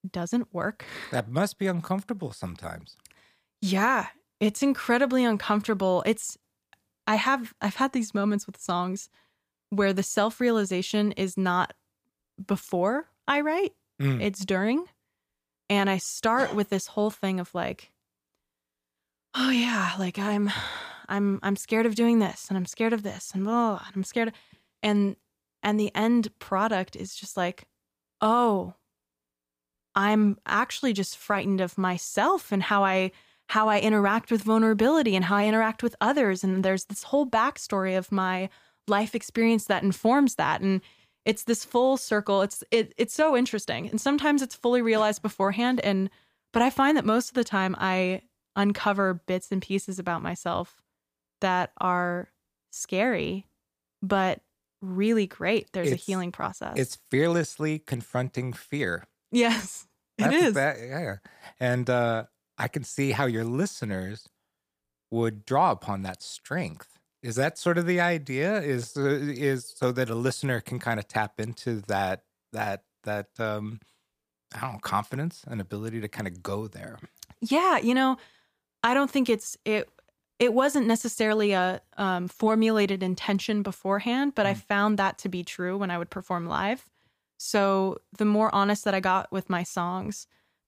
doesn't work that must be uncomfortable sometimes yeah it's incredibly uncomfortable it's i have i've had these moments with songs where the self realization is not before I write mm. it's during and I start with this whole thing of like oh yeah like i'm i'm I'm scared of doing this and I'm scared of this and well oh, I'm scared and and the end product is just like oh I'm actually just frightened of myself and how i how I interact with vulnerability and how I interact with others and there's this whole backstory of my life experience that informs that and it's this full circle. It's, it, it's so interesting. And sometimes it's fully realized beforehand. And But I find that most of the time I uncover bits and pieces about myself that are scary, but really great. There's it's, a healing process. It's fearlessly confronting fear. Yes, it That's is. Bad, yeah, yeah. And uh, I can see how your listeners would draw upon that strength. Is that sort of the idea? Is is so that a listener can kind of tap into that that that um, I don't know, confidence and ability to kind of go there. Yeah, you know, I don't think it's it. It wasn't necessarily a um, formulated intention beforehand, but mm. I found that to be true when I would perform live. So the more honest that I got with my songs,